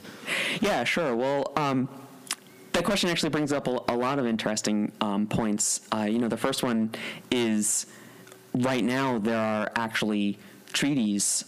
Yeah, sure. Well. Um that question actually brings up a lot of interesting um, points. Uh, you know, the first one is right now there are actually treaties,